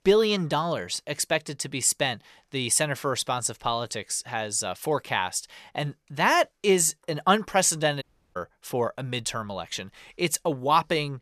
billion expected to be spent, the Center for Responsive Politics has uh, forecast. And that is an unprecedented number for a midterm election. It's a whopping